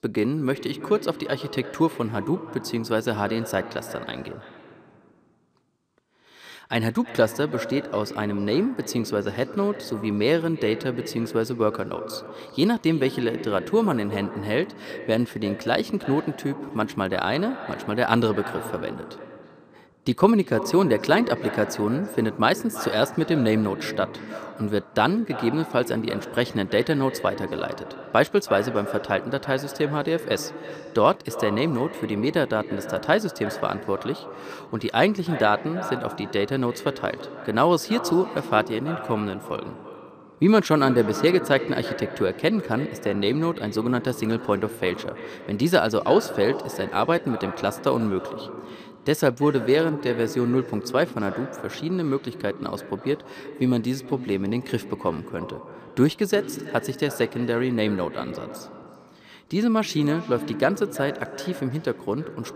beginnen, möchte ich kurz auf die Architektur von Hadoop bzw. HD Insight Clustern eingehen. Ein Hadoop-Cluster besteht aus einem Name bzw. HeadNote sowie mehreren Data bzw. Worker nodes Je nachdem, welche Literatur man in Händen hält, werden für den gleichen Knotentyp manchmal der eine, manchmal der andere Begriff verwendet. Die Kommunikation der Client-Applikationen findet meistens zuerst mit dem Name Node statt und wird dann gegebenenfalls an die entsprechenden Data Nodes weitergeleitet, beispielsweise beim verteilten Dateisystem HDFS. Dort ist der Name Node für die Metadaten des Dateisystems verantwortlich und die eigentlichen Daten sind auf die Data Nodes verteilt. Genaueres hierzu erfahrt ihr in den kommenden Folgen. Wie man schon an der bisher gezeigten Architektur erkennen kann, ist der Name Node ein sogenannter Single Point of Failure. Wenn dieser also ausfällt, ist ein Arbeiten mit dem Cluster unmöglich. Deshalb wurde während der Version 0.2 von Hadoop verschiedene Möglichkeiten ausprobiert, wie man dieses Problem in den Griff bekommen könnte. Durchgesetzt hat sich der Secondary Namenode-Ansatz. Diese Maschine läuft die ganze Zeit aktiv im Hintergrund und